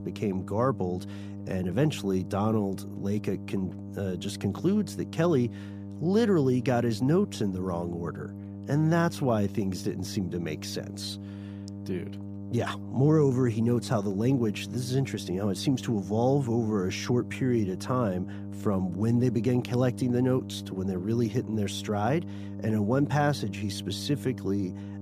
became garbled, and eventually Donald Lake con- uh, just concludes that Kelly literally got his notes in the wrong order, and that's why things didn't seem to make sense. Dude. Yeah. Moreover, he notes how the language, this is interesting, how it seems to evolve over a short period of time from when they begin collecting the notes to when they're really hitting their stride. And in one passage, he specifically